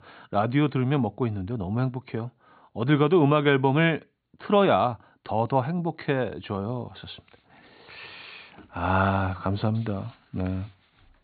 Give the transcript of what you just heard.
라디오 들으며 먹고 있는데 너무 행복해요. 어딜 가도 음악앨범을 틀어야 더더 행복해져요. 썼습니다. 아, 감사합니다. 네.